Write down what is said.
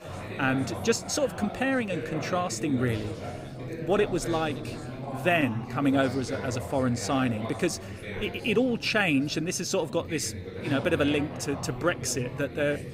and just sort of comparing and contrasting, really, what it was like then coming over as a, as a foreign signing because it, it all changed. And this has sort of got this, you know, a bit of a link to to Brexit. That the in